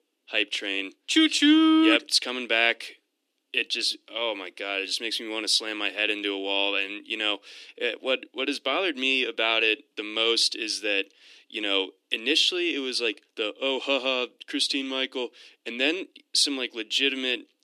hype train. Choo choo. Yep, it's coming back. It just, oh my God, it just makes me want to slam my head into a wall. And, you know, it, what what has bothered me about it the most is that, you know, initially it was like the, oh, ha ha, Christine Michael. And then some like legitimate,